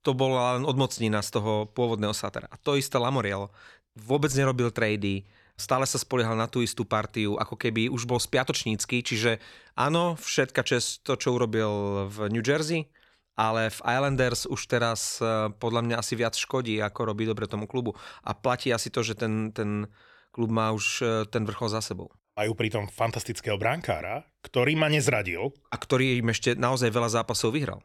to bola len odmocnina z toho pôvodného satra A to isté Lamoriel vôbec nerobil trady, stále sa spoliehal na tú istú partiu, ako keby už bol spiatočnícky, čiže áno, všetka čest to, čo urobil v New Jersey, ale v Islanders už teraz podľa mňa asi viac škodí, ako robí dobre tomu klubu. A platí asi to, že ten, ten klub má už ten vrchol za sebou. Majú pritom fantastického brankára, ktorý ma nezradil. A ktorý im ešte naozaj veľa zápasov vyhral